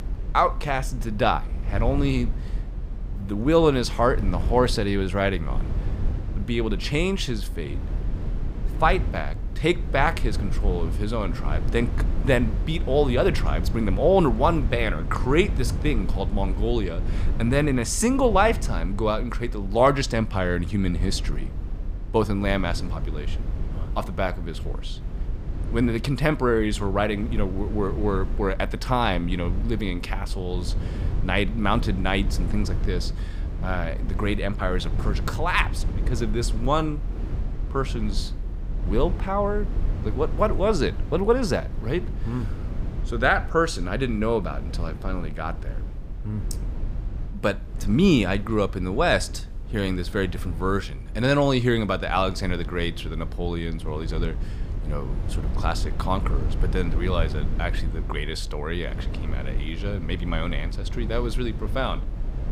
outcasted to die had only the will in his heart and the horse that he was riding on would be able to change his fate fight back take back his control of his own tribe then, then beat all the other tribes bring them all under one banner create this thing called mongolia and then in a single lifetime go out and create the largest empire in human history both in land mass and population wow. off the back of his horse when the contemporaries were writing, you know, were were were at the time, you know, living in castles, knight, mounted knights, and things like this, uh, the great empires of Persia collapsed because of this one person's willpower. Like, what what was it? What what is that? Right. Mm. So that person I didn't know about until I finally got there. Mm. But to me, I grew up in the West, hearing this very different version, and then only hearing about the Alexander the Greats or the Napoleons or all these other. You know, sort of classic conquerors, but then to realize that actually the greatest story actually came out of Asia and maybe my own ancestry, that was really profound.